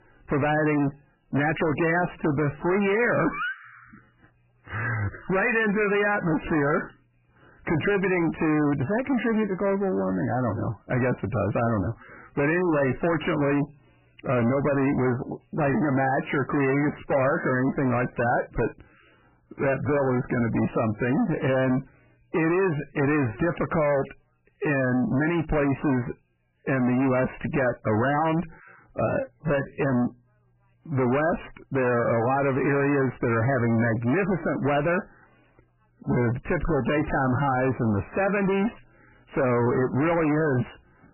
providing natural gas to the free air right into the atmosphere, contributing to. Does that contribute to global warming? I don't know. I guess it does. I don't know. But anyway, fortunately, uh, nobody was lighting a match or creating a spark or anything like that, but that bill is going to be something. And it is, it is difficult in many places in the U.S. to get around. Uh, but in the West, there are a lot of areas that are having magnificent weather with typical daytime highs in the 70s. So it really is